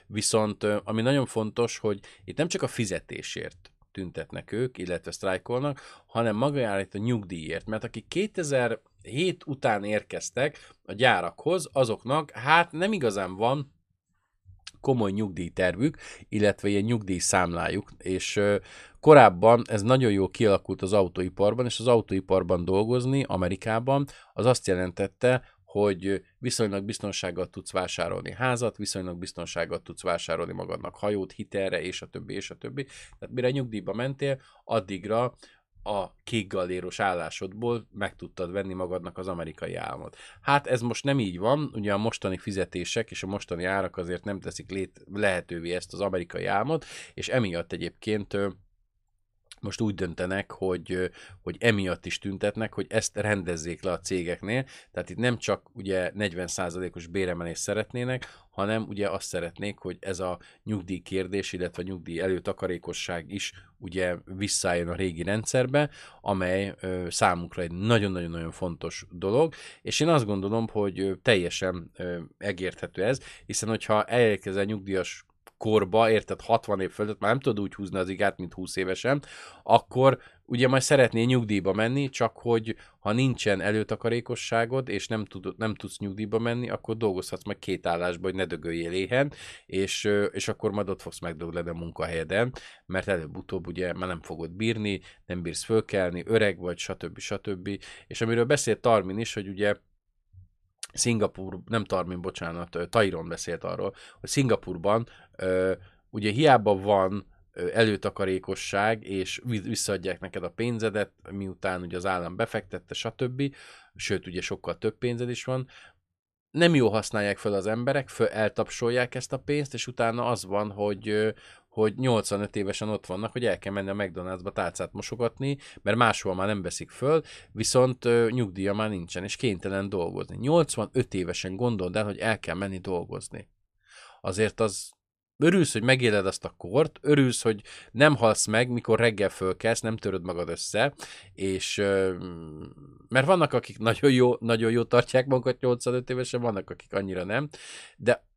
viszont ö, ami nagyon fontos, hogy itt nem csak a fizetésért tüntetnek ők, illetve sztrájkolnak, hanem maga itt a nyugdíjért, mert aki 2000 hét után érkeztek a gyárakhoz, azoknak hát nem igazán van komoly nyugdíjtervük, illetve ilyen nyugdíjszámlájuk, és korábban ez nagyon jól kialakult az autóiparban, és az autóiparban dolgozni Amerikában az azt jelentette, hogy viszonylag biztonsággal tudsz vásárolni házat, viszonylag biztonsággal tudsz vásárolni magadnak hajót, hitelre, és a többi, és a többi. Tehát mire nyugdíjba mentél, addigra a kék állásodból meg tudtad venni magadnak az amerikai álmod. Hát ez most nem így van, ugye a mostani fizetések és a mostani árak azért nem teszik lét lehetővé ezt az amerikai álmot, és emiatt egyébként most úgy döntenek, hogy, hogy emiatt is tüntetnek, hogy ezt rendezzék le a cégeknél. Tehát itt nem csak ugye 40%-os béremelést szeretnének, hanem ugye azt szeretnék, hogy ez a nyugdíj kérdés, illetve a nyugdíj előtakarékosság is ugye visszájön a régi rendszerbe, amely számukra egy nagyon-nagyon-nagyon fontos dolog, és én azt gondolom, hogy teljesen megérthető ez, hiszen hogyha elérkezel nyugdíjas korba, érted, 60 év fölött, már nem tudod úgy húzni az igát, mint 20 évesen, akkor ugye majd szeretnél nyugdíjba menni, csak hogy ha nincsen előtakarékosságod, és nem, tudod, nem, tudsz nyugdíjba menni, akkor dolgozhatsz meg két állásba, hogy ne dögöljél éhen, és, és akkor majd ott fogsz megdolgozni a munkahelyeden, mert előbb-utóbb ugye már nem fogod bírni, nem bírsz fölkelni, öreg vagy, stb. stb. És amiről beszélt Tarmin is, hogy ugye Szingapur, nem Tarmin, bocsánat, Tairon beszélt arról, hogy Szingapurban ugye hiába van előtakarékosság, és visszaadják neked a pénzedet, miután ugye az állam befektette, stb. Sőt, ugye sokkal több pénzed is van. Nem jó használják fel az emberek, föl eltapsolják ezt a pénzt, és utána az van, hogy, hogy 85 évesen ott vannak, hogy el kell menni a McDonald'sba tálcát mosogatni, mert máshol már nem veszik föl, viszont nyugdíja már nincsen, és kénytelen dolgozni. 85 évesen gondold el, hogy el kell menni dolgozni. Azért az Örülsz, hogy megéled azt a kort, örülsz, hogy nem halsz meg, mikor reggel fölkelsz, nem töröd magad össze, és mert vannak, akik nagyon jó, nagyon jó tartják magukat 85 évesen, vannak, akik annyira nem, de